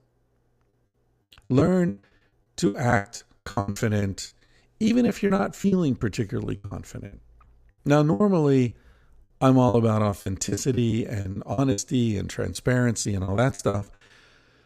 Learn to act confident, even if you're not feeling particularly confident. Now, normally I'm all about authenticity and honesty and transparency and all that stuff.